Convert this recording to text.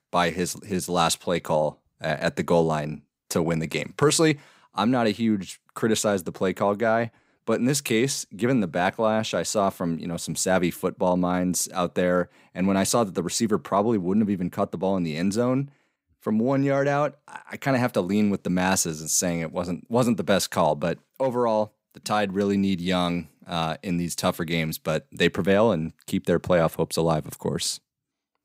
by his his last play call at the goal line to win the game. Personally, I'm not a huge criticize the play call guy, but in this case, given the backlash I saw from you know some savvy football minds out there, and when I saw that the receiver probably wouldn't have even caught the ball in the end zone from one yard out, I kind of have to lean with the masses and saying it wasn't wasn't the best call. But overall, the Tide really need Young uh, in these tougher games, but they prevail and keep their playoff hopes alive. Of course